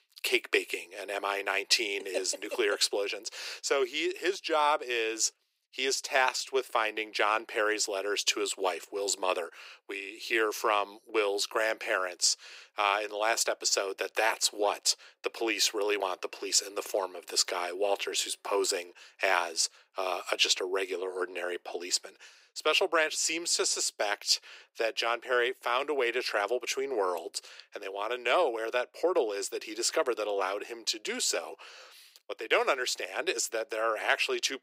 cake baking and MI 19 is nuclear explosions. So he his job is. He is tasked with finding John Perry's letters to his wife, Will's mother. We hear from Will's grandparents uh, in the last episode that that's what the police really want the police in the form of this guy, Walters, who's posing as uh, a just a regular, ordinary policeman. Special Branch seems to suspect that John Perry found a way to travel between worlds, and they want to know where that portal is that he discovered that allowed him to do so. What they don't understand is that there are actually two